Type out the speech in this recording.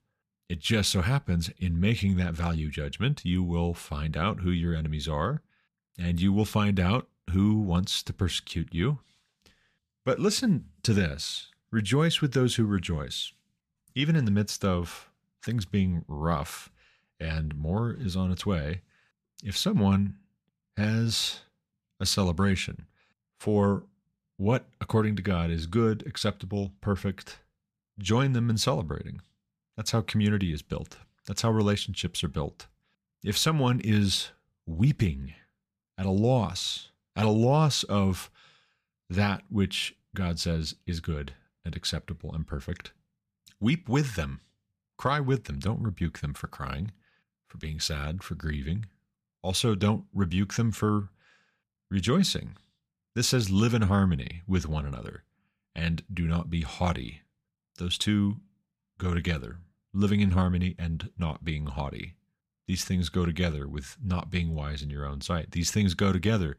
it just so happens in making that value judgment you will find out who your enemies are and you will find out who wants to persecute you but listen to this rejoice with those who rejoice even in the midst of things being rough and more is on its way. If someone has a celebration for what, according to God, is good, acceptable, perfect, join them in celebrating. That's how community is built, that's how relationships are built. If someone is weeping at a loss, at a loss of that which God says is good and acceptable and perfect, weep with them, cry with them, don't rebuke them for crying. For being sad, for grieving. Also, don't rebuke them for rejoicing. This says live in harmony with one another and do not be haughty. Those two go together living in harmony and not being haughty. These things go together with not being wise in your own sight. These things go together